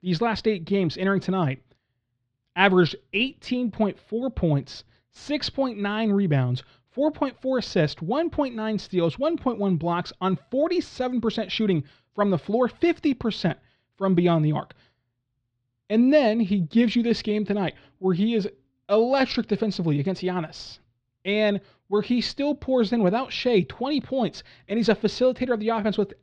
these last eight games entering tonight, averaged 18.4 points, 6.9 rebounds, 4.4 assists, 1.9 steals, 1.1 blocks, on 47% shooting from the floor, 50% from beyond the arc. And then he gives you this game tonight where he is electric defensively against Giannis and where he still pours in without Shea 20 points and he's a facilitator of the offense with